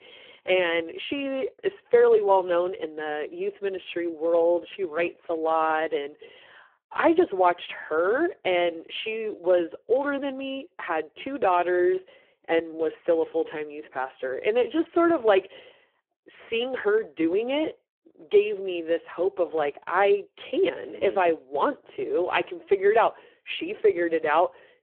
And she is fairly well known in the youth ministry world. She writes a lot. And I just watched her, and she was older than me, had two daughters, and was still a full time youth pastor. And it just sort of like seeing her doing it gave me this hope of like, I can mm-hmm. if I want to, I can figure it out. She figured it out.